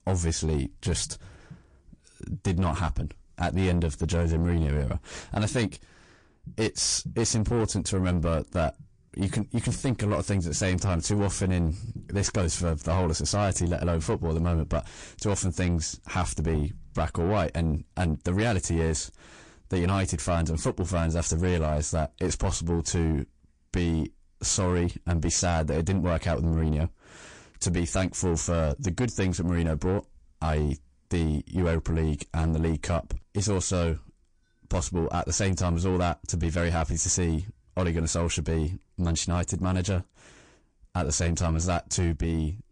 obviously just did not happen at the end of the Jose Mourinho era. And I think it's it's important to remember that you can you can think a lot of things at the same time. Too often, in this goes for the whole of society, let alone football at the moment. But too often, things have to be black or white. And, and the reality is, the United fans and football fans have to realise that it's possible to be sorry and be sad that it didn't work out with Mourinho, to be thankful for the good things that Mourinho brought, i.e. the Europa League and the League Cup. It's also possible at the same time as all that to be very happy to see. Ole Soul should be Manchester United manager. At the same time as that, to be